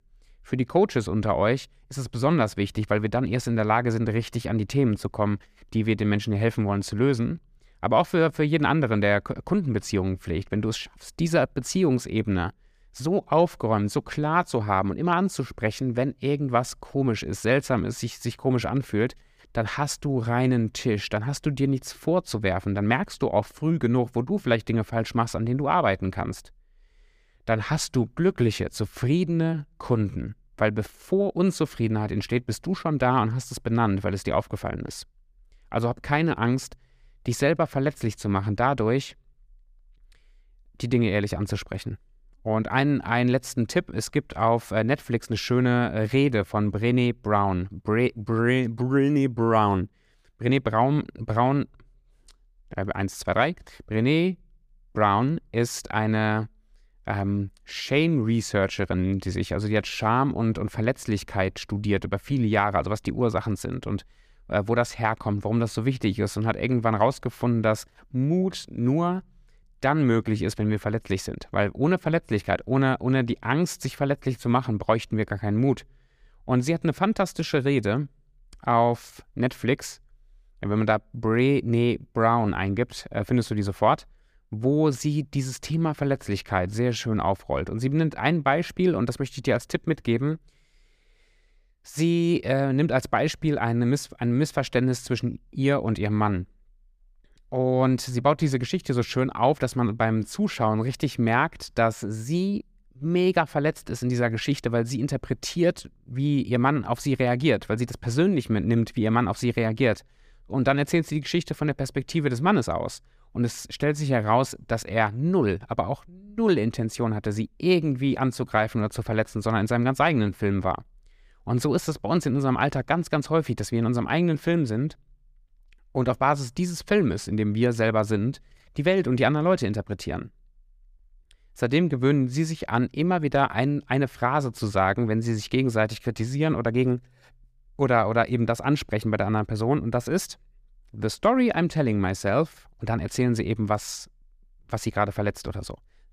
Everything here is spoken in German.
Für die Coaches unter euch ist es besonders wichtig, weil wir dann erst in der Lage sind, richtig an die Themen zu kommen, die wir den Menschen helfen wollen zu lösen. Aber auch für, für jeden anderen, der Kundenbeziehungen pflegt, wenn du es schaffst, diese Beziehungsebene so aufgeräumt, so klar zu haben und immer anzusprechen, wenn irgendwas komisch ist, seltsam ist, sich, sich komisch anfühlt, dann hast du reinen Tisch, dann hast du dir nichts vorzuwerfen, dann merkst du auch früh genug, wo du vielleicht Dinge falsch machst, an denen du arbeiten kannst. Dann hast du glückliche, zufriedene Kunden, weil bevor Unzufriedenheit entsteht, bist du schon da und hast es benannt, weil es dir aufgefallen ist. Also hab keine Angst, dich selber verletzlich zu machen, dadurch die Dinge ehrlich anzusprechen. Und einen, einen letzten Tipp. Es gibt auf Netflix eine schöne Rede von Brené Brown. Bre, Bre, Bre, Brené Brown. Brené Brown. Äh, eins, zwei, drei. Brené Brown ist eine ähm, Shame-Researcherin, die sich, also die hat Scham und, und Verletzlichkeit studiert über viele Jahre, also was die Ursachen sind und äh, wo das herkommt, warum das so wichtig ist und hat irgendwann herausgefunden, dass Mut nur dann möglich ist, wenn wir verletzlich sind. Weil ohne Verletzlichkeit, ohne, ohne die Angst, sich verletzlich zu machen, bräuchten wir gar keinen Mut. Und sie hat eine fantastische Rede auf Netflix, wenn man da Brene Brown eingibt, findest du die sofort, wo sie dieses Thema Verletzlichkeit sehr schön aufrollt. Und sie nimmt ein Beispiel, und das möchte ich dir als Tipp mitgeben, sie äh, nimmt als Beispiel eine Miss- ein Missverständnis zwischen ihr und ihrem Mann. Und sie baut diese Geschichte so schön auf, dass man beim Zuschauen richtig merkt, dass sie mega verletzt ist in dieser Geschichte, weil sie interpretiert, wie ihr Mann auf sie reagiert, weil sie das persönlich mitnimmt, wie ihr Mann auf sie reagiert. Und dann erzählt sie die Geschichte von der Perspektive des Mannes aus. Und es stellt sich heraus, dass er null, aber auch null Intention hatte, sie irgendwie anzugreifen oder zu verletzen, sondern in seinem ganz eigenen Film war. Und so ist es bei uns in unserem Alltag ganz, ganz häufig, dass wir in unserem eigenen Film sind. Und auf Basis dieses Filmes, in dem wir selber sind, die Welt und die anderen Leute interpretieren. Seitdem gewöhnen sie sich an, immer wieder ein, eine Phrase zu sagen, wenn sie sich gegenseitig kritisieren oder gegen oder, oder eben das ansprechen bei der anderen Person. Und das ist The story I'm telling myself. Und dann erzählen sie eben was, was sie gerade verletzt oder so.